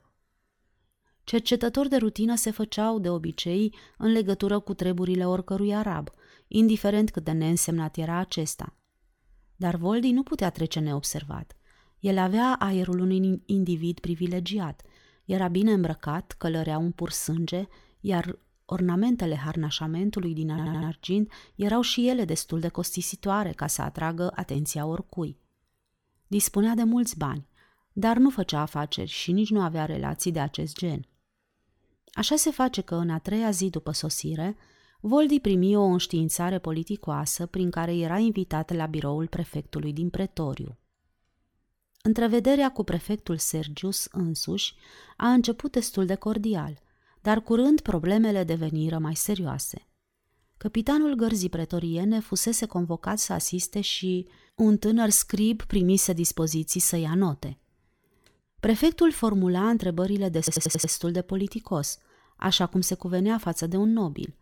Cercetători de rutină se făceau, de obicei, în legătură cu treburile oricărui arab, indiferent cât de neînsemnat era acesta. Dar Voldi nu putea trece neobservat. El avea aerul unui individ privilegiat, era bine îmbrăcat, călărea un pur sânge, iar ornamentele harnașamentului din argint erau și ele destul de costisitoare ca să atragă atenția oricui. Dispunea de mulți bani, dar nu făcea afaceri și nici nu avea relații de acest gen. Așa se face că în a treia zi după sosire, Voldi primi o înștiințare politicoasă prin care era invitat la biroul prefectului din Pretoriu. Întrevederea cu prefectul Sergius însuși a început destul de cordial, dar curând problemele deveniră mai serioase. Capitanul gărzii pretoriene fusese convocat să asiste și un tânăr scrib primise dispoziții să ia note. Prefectul formula întrebările destul de politicos – așa cum se cuvenea față de un nobil.